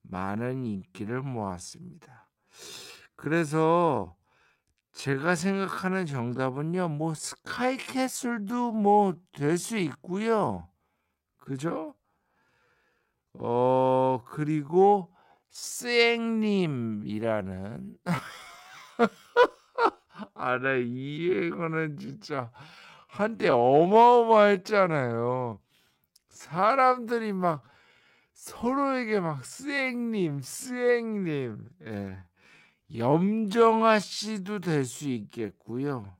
많은 인기를 모았습니다. 그래서 제가 생각하는 정답은요. 뭐, Sky Castle도 뭐, 될수 있고요. 그죠? 어, 그리고 s a n 님 이라는 아, 나이에관는 진짜 한때 어마어마했잖아요. 사람들이 막 서로에게 막 쓰앵님, 쓰앵님. 예. 염정아 씨도 될수 있겠고요.